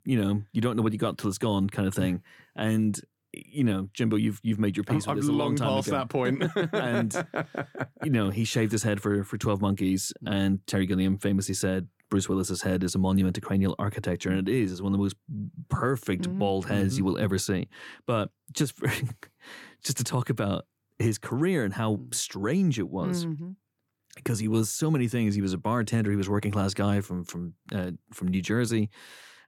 you know, you don't know what you got until it's gone, kind of thing. And you know, Jimbo, you've you've made your peace with I'm this a i have long time past ago. that point. and you know, he shaved his head for, for Twelve Monkeys, and Terry Gilliam famously said. Bruce Willis's head is a monument to cranial architecture and it is it's one of the most perfect bald heads mm-hmm. you will ever see but just for, just to talk about his career and how strange it was mm-hmm. because he was so many things he was a bartender he was a working class guy from, from, uh, from New Jersey